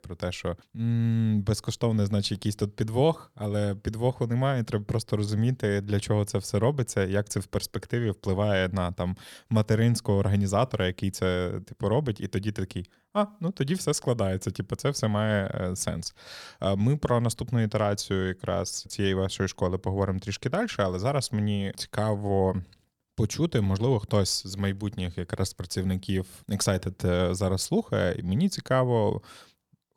про те, що м-м, безкоштовне значить якийсь тут підвох, але підвоху немає. Треба просто розуміти, для чого це все робиться, як це в перспективі впливає на там материнського організатора, який це типу, робить, і тоді такий: а, ну тоді все складається. типу, це все має е, сенс. Е, ми про наступну ітерацію якраз цієї вашої школи поговоримо трішки далі, але зараз мені цікаво. Почути, можливо, хтось з майбутніх якраз працівників Ексайтед зараз слухає. І мені цікаво,